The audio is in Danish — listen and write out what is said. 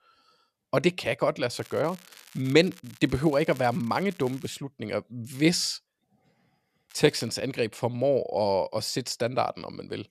og det kan godt lade sig gøre, men det behøver ikke at være mange dumme beslutninger, hvis Texans angreb formår at, at sætte standarden, om man vil,